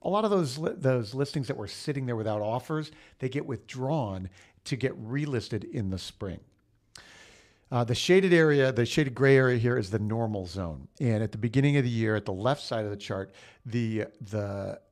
a lot of those, li- those listings that were sitting there without offers, they get withdrawn to get relisted in the spring. Uh, the shaded area, the shaded gray area here is the normal zone. And at the beginning of the year, at the left side of the chart, the, the